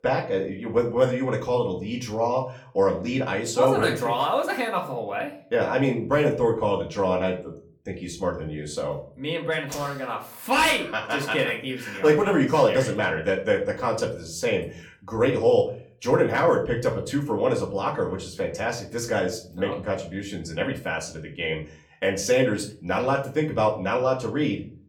back. Uh, you, whether you want to call it a lead draw or a lead iso, it wasn't a draw. Call- it was a handoff the whole way. Yeah, I mean, Brandon Thorne called it a draw, and I think he's smarter than you. so. Me and Brandon Thorne are going to fight. Just kidding. He was in the Like, Army whatever you call theory. it, doesn't matter. That, that The concept is the same. Great hole. Jordan Howard picked up a 2 for 1 as a blocker, which is fantastic. This guy's oh. making contributions in every facet of the game. And Sanders, not a lot to think about, not a lot to read,